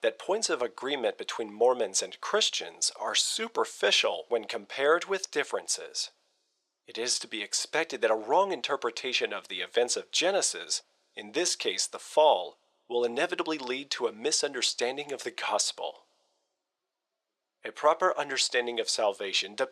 that points of agreement between Mormons and Christians are superficial when compared with differences. It is to be expected that a wrong interpretation of the events of Genesis, in this case the Fall, will inevitably lead to a misunderstanding of the Gospel. A proper understanding of salvation